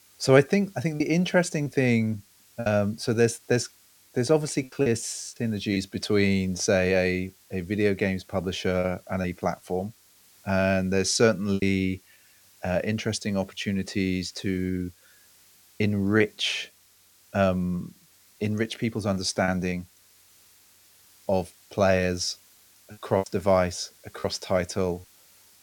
So I think I think the interesting thing. Um, so there's there's there's obviously clear synergies between, say, a a video games publisher and a platform, and there's certainly uh, interesting opportunities to enrich um, enrich people's understanding of players across device, across title,